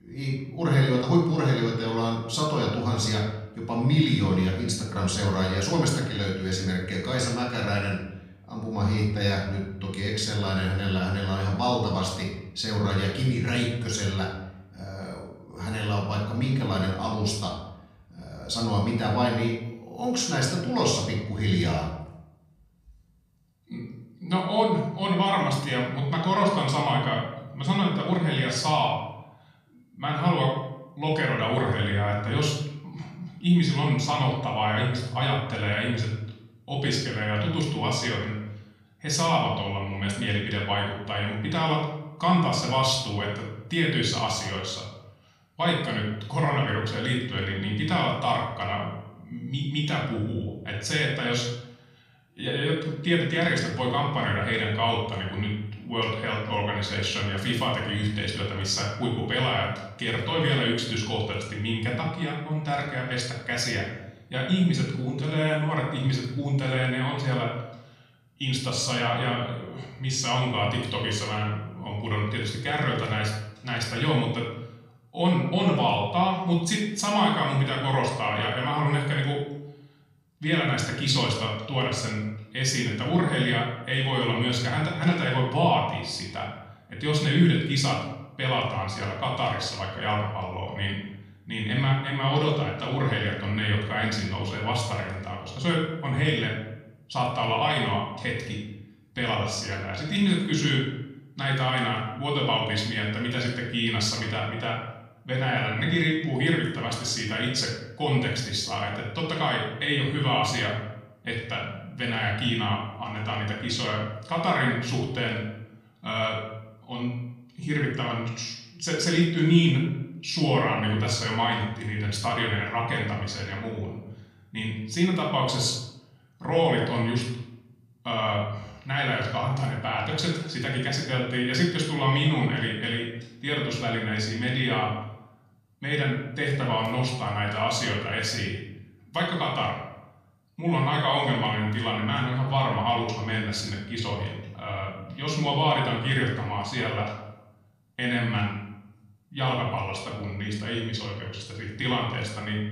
urheilijoita, huippurheilijoita, joilla on satoja tuhansia jopa miljoonia Instagram-seuraajia. Suomestakin löytyy esimerkkejä. Kaisa Mäkäräinen, ampumahiihtäjä, nyt toki Excel-lainen, hänellä, hänellä on ihan valtavasti seuraajia. Kimi Räikkösellä, hänellä on vaikka minkälainen alusta sanoa mitä vain. Niin Onko näistä tulossa pikkuhiljaa? No on, on varmasti, mutta mä korostan samaan aikaan. Mä sanoin, että urheilija saa. Mä en halua lokeroida urheilijaa, että jos ihmisillä on sanottavaa ja ihmiset ajattelee ja ihmiset opiskelee ja tutustuu asioihin, he saavat olla mun mielestä mielipidevaikuttajia, mutta pitää olla kantaa se vastuu, että tietyissä asioissa, vaikka nyt koronavirukseen liittyen, niin, niin pitää olla tarkkana, mitä puhuu. Että se, että jos ja, jotkut tietyt järjestöt voi kampanjoida heidän kautta, niin kuin nyt World Health Organization ja FIFA teki yhteistyötä, missä huippupelaajat kertoi vielä yksityiskohtaisesti, minkä takia on tärkeää pestä käsiä. Ja ihmiset kuuntelee, nuoret ihmiset kuuntelee, ne on siellä Instassa ja, ja missä onkaan TikTokissa, mä oon pudonnut tietysti kärryltä näistä, näistä. jo, mutta on, on valtaa, mutta sitten samaan aikaan mun pitää korostaa, ja, ja mä haluan ehkä niinku vielä näistä kisoista tuoda sen, Esiin, että urheilija ei voi olla myöskään, häneltä ei voi vaatia sitä, että jos ne yhdet kisat pelataan siellä Katarissa vaikka jalkapalloa, niin, niin en, mä, en mä odota, että urheilijat on ne, jotka ensin nousee vastarintaa, koska se on heille, saattaa olla ainoa hetki pelata siellä. Ja Sitten ihmiset kysyy näitä aina whataboutismia, että mitä sitten Kiinassa, mitä, mitä Venäjällä, nekin riippuu hirvittävästi siitä itse kontekstista, että, että totta kai ei ole hyvä asia että Venäjä ja Kiina annetaan niitä kisoja. Katarin suhteen ö, on hirvittävän, se, se liittyy niin suoraan, niin kuin tässä jo mainittiin, niiden stadioneen rakentamiseen ja muuhun. Niin siinä tapauksessa roolit on just ö, näillä, jotka antaa ne päätökset. Sitäkin käsiteltiin. Ja sitten jos tullaan minun, eli, eli tiedotusvälineisiin, mediaa meidän tehtävä on nostaa näitä asioita esiin, vaikka Katar. Mulla on aika ongelmallinen tilanne. Mä en ole ihan varma, haluuks mä mennä sinne kisoihin. Jos mua vaaditaan kirjoittamaan siellä enemmän jalkapallasta kuin niistä ihmisoikeuksista, siitä tilanteesta, niin